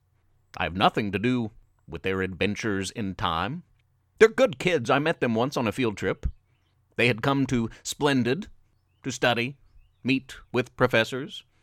I have nothing to do with their adventures in time. They're good kids. I met them once on a field trip. They had come to Splendid to study, meet with professors.